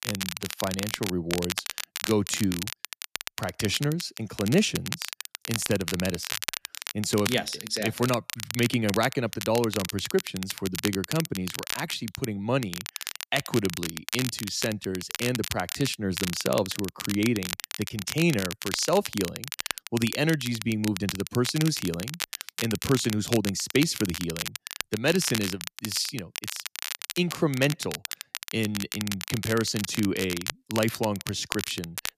and the financial rewards go to practitioners and clinicians instead of the medicine. And so if, yes, exactly. if we're not making a racking up the dollars on prescriptions for the bigger companies, we're actually putting money equitably into centers and the practitioners themselves who are creating the container for self-healing. Well, the energy is being moved into the person who's healing and the person who's holding space for the healing. The medicine is a is, you know, it's incremental in in comparison to a lifelong prescription